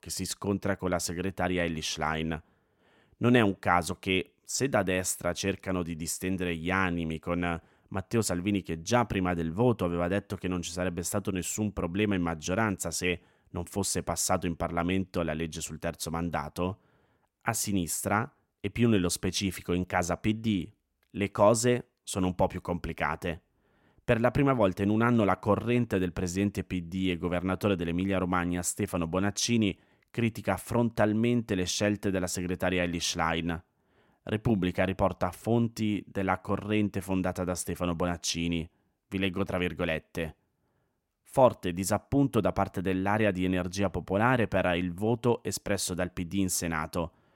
che si scontra con la segretaria Elislein. Non è un caso che, se da destra cercano di distendere gli animi con Matteo Salvini che già prima del voto aveva detto che non ci sarebbe stato nessun problema in maggioranza se non fosse passato in Parlamento la legge sul terzo mandato, a sinistra e più nello specifico in casa PD le cose sono un po' più complicate. Per la prima volta in un anno la corrente del presidente PD e governatore dell'Emilia Romagna, Stefano Bonaccini, critica frontalmente le scelte della segretaria Ellis Schlein. Repubblica riporta fonti della corrente fondata da Stefano Bonaccini. Vi leggo tra virgolette: Forte disappunto da parte dell'area di Energia Popolare per il voto espresso dal PD in Senato.